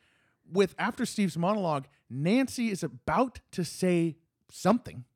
with after Steve's monologue, Nancy is about to say something.